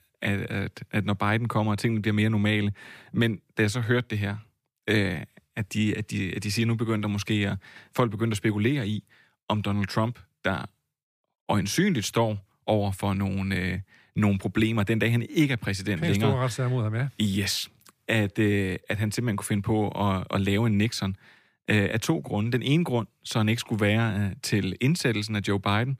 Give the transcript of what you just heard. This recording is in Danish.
at, at, at når Biden kommer, at tingene bliver mere normale, men da jeg så hørte det her, øh, at, de, at, de, at de siger, nu der måske, at nu begynder folk begynder at spekulere i, om Donald Trump, der og indsynligt står over for nogle, øh, nogle problemer. Den dag, han ikke er præsident Pænk længere. Pense, du ret mod ham, ja. Yes. At, øh, at han simpelthen kunne finde på at, at, at lave en Nixon øh, af to grunde. Den ene grund, så han ikke skulle være øh, til indsættelsen af Joe Biden,